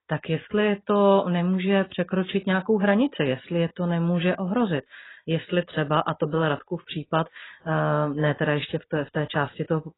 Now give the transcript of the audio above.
Tak jestli to nemůže překročit nějakou hranici, jestli je to nemůže ohrozit, jestli třeba, a to byl Radku v případ, uh, ne teda ještě v té, v té, části toho,